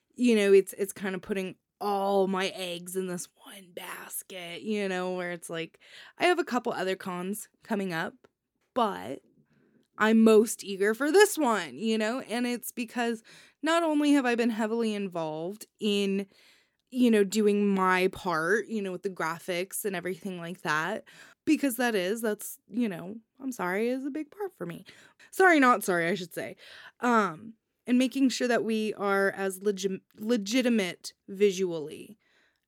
you know it's it's kind of putting all my eggs in this one basket you know where it's like i have a couple other cons coming up but i'm most eager for this one you know and it's because not only have i been heavily involved in you know doing my part you know with the graphics and everything like that because that is that's you know i'm sorry is a big part for me sorry not sorry i should say um and making sure that we are as legi- legitimate visually,